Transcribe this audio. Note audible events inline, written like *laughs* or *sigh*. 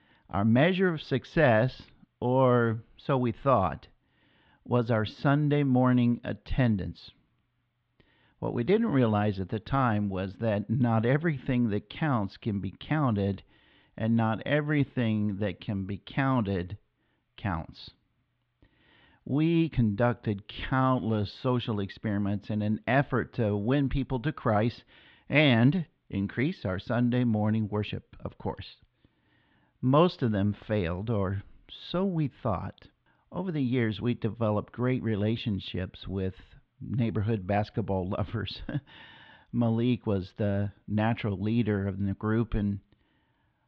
our measure of success. Or so we thought, was our Sunday morning attendance. What we didn't realize at the time was that not everything that counts can be counted, and not everything that can be counted counts. We conducted countless social experiments in an effort to win people to Christ and increase our Sunday morning worship, of course. Most of them failed, or so we thought. Over the years, we developed great relationships with neighborhood basketball lovers. *laughs* Malik was the natural leader of the group, and